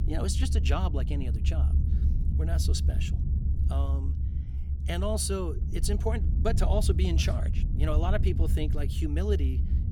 you know, it's just a job like any other job. We're not so special. Um, and also, it's important, but to also be in charge. You know, a lot of people think like humility